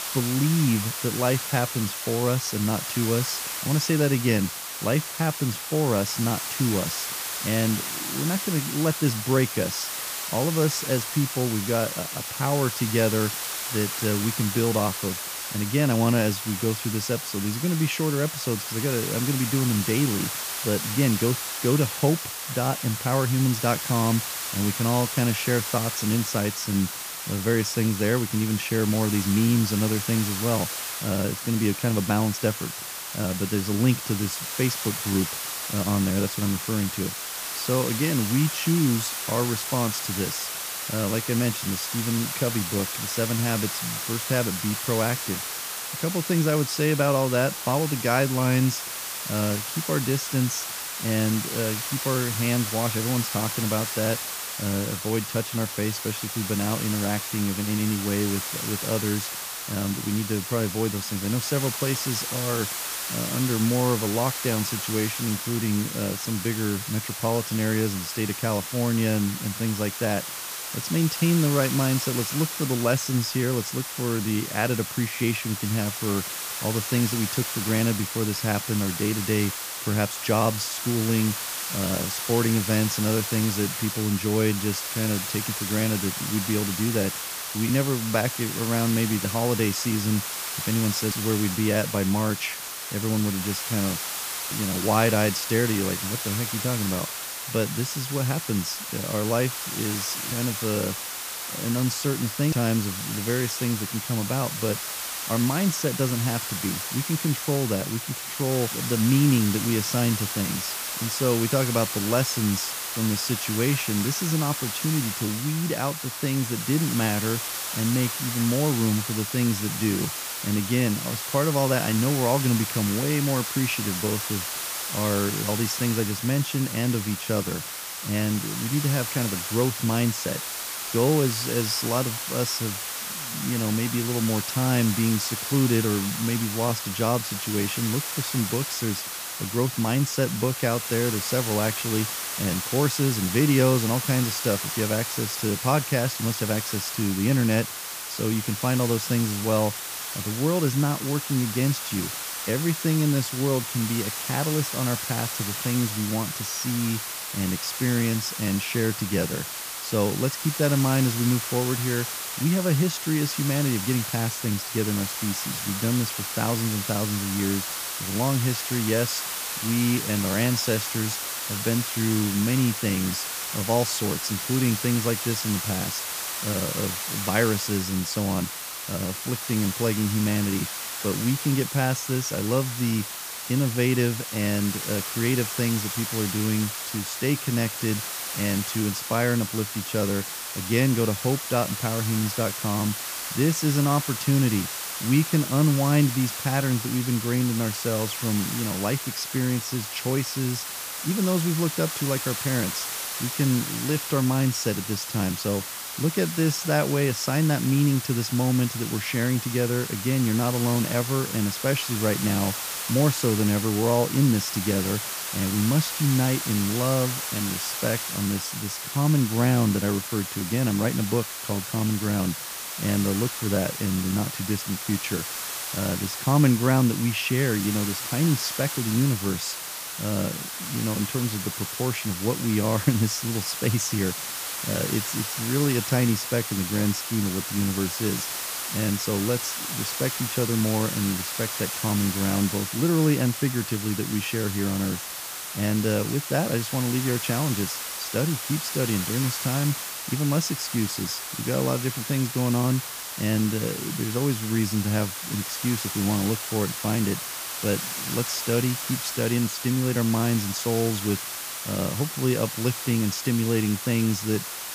believe that life happens for us and not to us. I want to say that again life happens for us, not to us. And we're not going to let this break us. All of us as people, we've got a power together that uh, we can build off of. And again, I want to, as we go through this episode, these are going to be shorter episodes because I got—I'm going to be doing them daily. But again, go go to hope.empowerhumans.com, and we can all kind of share thoughts and insights and uh, various things there. We can even share more of these memes and other things as well. Uh, it's going to be a kind of a balanced effort. Uh, but there's a link to this Facebook group uh, on there. That's what I'm referring to. So again, we choose our response to this. Uh, like i mentioned, the stephen covey book, the seven habits, first habit, be proactive. a couple of things i would say about all that. follow the guidelines. Uh, keep our distance and uh, keep our hands washed. everyone's talking about that. Uh, avoid touching our face, especially if we've been out interacting in any way with, with others. Um, but we need to probably avoid those things. i know several places are uh, under more of a lockdown situation, including uh, some bigger metropolitan areas in the state of california and, and things like that let's maintain the right mindset let's look for the lessons here let's look for the added appreciation we can have for all the things that we took for granted before this happened our day-to-day perhaps jobs schooling uh, sporting events and other things that people enjoyed just kind of taking for granted that we'd be able to do that we never back around maybe the holiday season if anyone says this is where we'd be at by march everyone would have just kind of you know wide-eyed stare at you like what the heck are you talking about but this is what happens our life is kind of a, an uncertain thing times of the various things that can come about but our mindset doesn't have to be we can control that we can control the meaning that we assign to things and so we talk about the lessons from the situation this is an opportunity to weed out the things that didn't matter and make even more room for the things that do and again as part of all that i know we're all going to become way more appreciative both of are all these things I just mentioned and of each other? And we need to have kind of a growth mindset. Go as as a lot of us have, you know, maybe a little more time being secluded or maybe you've lost a job situation. Look for some books. There's a growth mindset book out there. There's several actually, and courses and videos and all kinds of stuff. If you have access to podcast, you must have access to the internet. So you can find all those things as well. Uh, the world is not working against you. Everything in this world can be a catalyst on our path to the things we want to see and experience and share together. So let's keep that in mind as we move forward here. We have a history as humanity of getting past things together in our species. We've done this for thousands and thousands of years. There's a long history. Yes, we and our ancestors have been through many things of all sorts, including things like this in the past, uh, of viruses and so on, uh, afflicting and plaguing humanity but we can get past this i love the innovative and uh, creative things that people are doing to stay connected and to inspire and uplift each other again go to hope.empowerhumans.com this is an opportunity we can unwind these patterns that we've ingrained in ourselves from you know life experiences choices even those we've looked up to like our parents we can lift our mindset at this time so look at this that way assign that meaning to this moment that we're sharing together again you're not alone ever and especially right now more so than ever we're all in this together and we must unite in love and respect on this this common ground that i referred to again i'm writing a book called common ground and I'll look for that in the not too distant future uh, this common ground that we share you know this tiny speck of the universe uh, you know, in terms of the proportion of what we are in this little space here, uh, it's it's really a tiny speck in the grand scheme of what the universe is. And so, let's respect each other more and respect that common ground, both literally and figuratively, that we share here on Earth. And uh, with that, I just want to leave you our challenges: study, keep studying during this time. Even less excuses. We've got a lot of different things going on, and uh, there's always reason to have an excuse if we want to look for it and find it. But let's study, keep studying, stimulate our minds and souls with uh, hopefully uplifting and stimulating things that